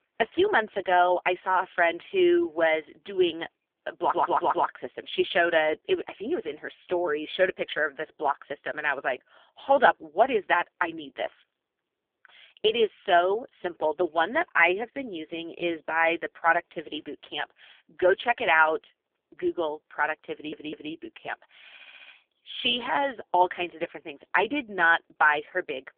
a few months ago, I saw a friend who was doing Block system. She showed a, it, I think it was in her story, showed a picture of this block system. And I was like, hold up, what is that? I need this. It is so simple. The one that I have been using is by the Productivity Bootcamp. Go check it out. Google Productivity Bootcamp. She has all kinds of different things. I did not buy her big